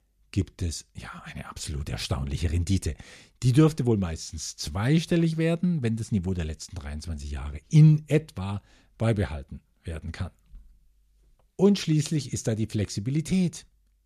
gibt es ja eine absolut erstaunliche Rendite. Die dürfte wohl meistens zweistellig werden, wenn das Niveau der letzten 23 Jahre in etwa beibehalten werden kann. Und schließlich ist da die Flexibilität.